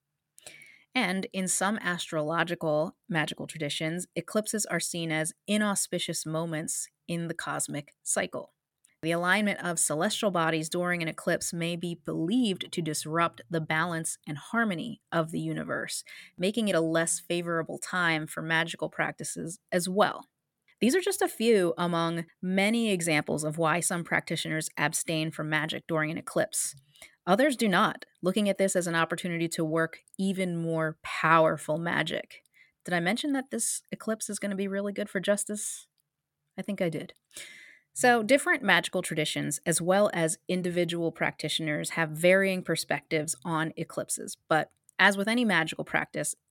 And in some astrological magical traditions, eclipses are seen as inauspicious moments. In the cosmic cycle, the alignment of celestial bodies during an eclipse may be believed to disrupt the balance and harmony of the universe, making it a less favorable time for magical practices as well. These are just a few among many examples of why some practitioners abstain from magic during an eclipse. Others do not, looking at this as an opportunity to work even more powerful magic. Did I mention that this eclipse is going to be really good for justice? I think I did. So, different magical traditions as well as individual practitioners have varying perspectives on eclipses. But as with any magical practice,